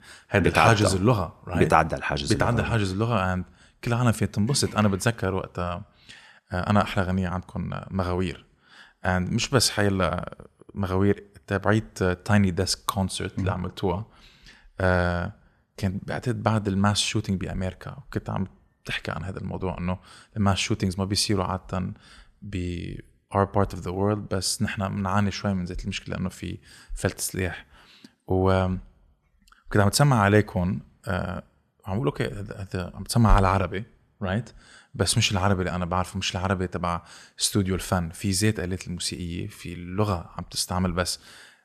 حاجز اللغه رايت بيتعدى الحاجز بيتعدى حاجز اللغه اند كل العالم تنبسط، انا بتذكر وقتها انا احلى غنيه عندكم مغاوير مش بس حيلا مغاوير تبعيت تايني ديسك كونسرت اللي م- عم. عملتوها كان بعتقد بعد الماس شوتينج بامريكا وكنت عم تحكي عن هذا الموضوع انه الماس شوتينجز ما بيصيروا عاده ب ار بارت اوف ذا ورلد بس نحن بنعاني شوي من ذات المشكله لانه في فلت سلاح وكنت عم تسمع عليكم أه عم أقول اوكي عم تسمع على العربي رايت right بس مش العربي اللي انا بعرفه مش العربي تبع استوديو الفن في زيت الات الموسيقيه في اللغه عم تستعمل بس